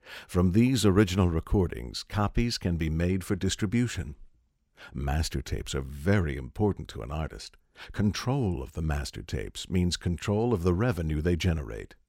From these original recordings, copies can be made for distribution. Master tapes are very important to an artist control of the master tapes means control of the revenue they generate.